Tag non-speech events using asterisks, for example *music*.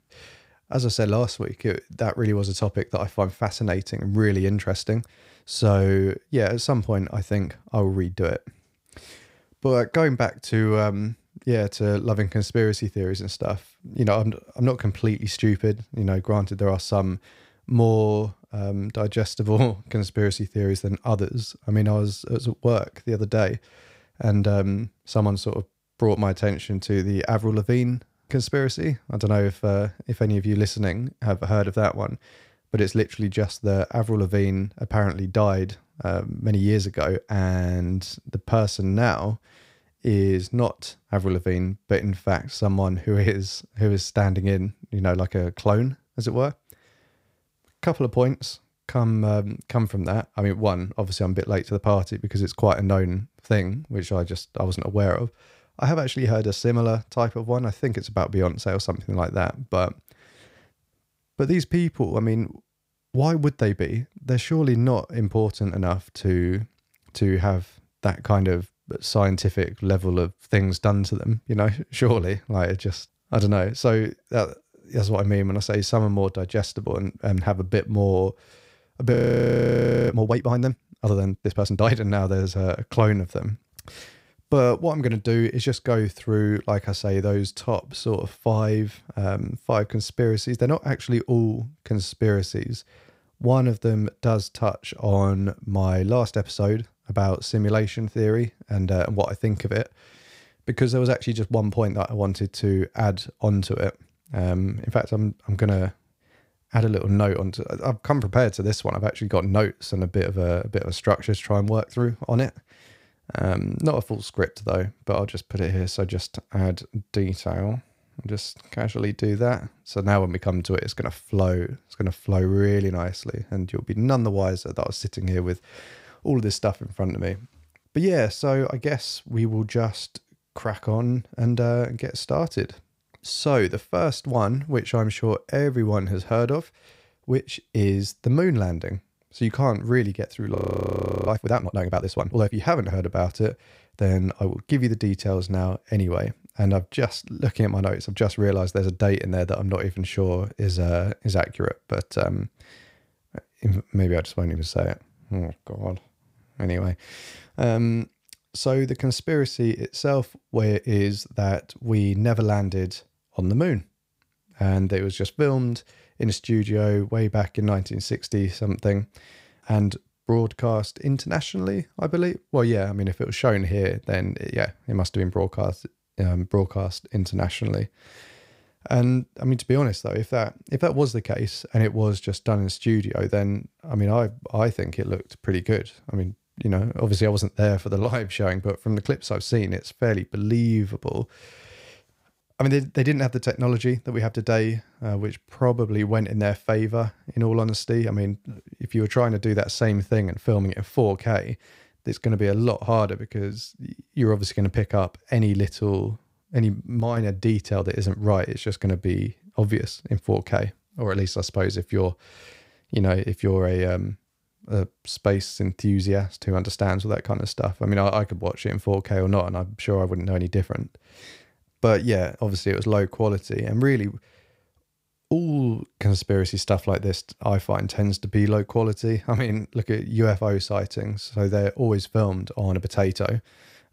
as i said last week it, that really was a topic that i find fascinating and really interesting so yeah at some point i think i'll redo it but going back to um, yeah to loving conspiracy theories and stuff you know I'm, I'm not completely stupid you know granted there are some more um, digestible *laughs* conspiracy theories than others i mean i was, I was at work the other day and um, someone sort of brought my attention to the avril Levine conspiracy. I don't know if uh, if any of you listening have heard of that one, but it's literally just that Avril Levine apparently died um, many years ago and the person now is not Avril Levine, but in fact someone who is who is standing in, you know, like a clone as it were. A couple of points come um, come from that. I mean, one, obviously I'm a bit late to the party because it's quite a known thing which I just I wasn't aware of. I have actually heard a similar type of one I think it's about Beyonce or something like that but but these people I mean why would they be they're surely not important enough to to have that kind of scientific level of things done to them you know surely like it just I don't know so that, that's what I mean when I say some are more digestible and, and have a bit more a bit more weight behind them other than this person died and now there's a clone of them but what I'm going to do is just go through, like I say, those top sort of five, um, five conspiracies. They're not actually all conspiracies. One of them does touch on my last episode about simulation theory and, uh, and what I think of it, because there was actually just one point that I wanted to add onto it. Um, in fact, I'm I'm going to add a little note onto. I've come prepared to this one. I've actually got notes and a bit of a, a bit of a structure to try and work through on it. Um, not a full script though, but I'll just put it here. So just add detail and just casually do that. So now when we come to it, it's going to flow, it's going to flow really nicely and you'll be none the wiser that I was sitting here with all of this stuff in front of me. But yeah, so I guess we will just crack on and uh, get started. So the first one, which I'm sure everyone has heard of, which is the moon landing. So you can't really get through life without not knowing about this one. Although if you haven't heard about it, then I will give you the details now anyway. And I've just looking at my notes. I've just realised there's a date in there that I'm not even sure is uh is accurate. But um, maybe I just won't even say it. Oh god. Anyway, um, so the conspiracy itself, where it is that? We never landed on the moon, and it was just filmed in a studio way back in 1960 something and broadcast internationally i believe well yeah i mean if it was shown here then it, yeah it must have been broadcast um, broadcast internationally and i mean to be honest though if that if that was the case and it was just done in the studio then i mean i i think it looked pretty good i mean you know obviously i wasn't there for the live showing but from the clips i've seen it's fairly believable i mean, they, they didn't have the technology that we have today, uh, which probably went in their favor, in all honesty. i mean, if you were trying to do that same thing and filming it in 4k, it's going to be a lot harder because you're obviously going to pick up any little, any minor detail that isn't right. it's just going to be obvious in 4k, or at least i suppose if you're, you know, if you're a, um, a space enthusiast who understands all that kind of stuff. i mean, I, I could watch it in 4k or not, and i'm sure i wouldn't know any different. But yeah, obviously, it was low quality. And really, all conspiracy stuff like this, I find, tends to be low quality. I mean, look at UFO sightings. So they're always filmed on a potato,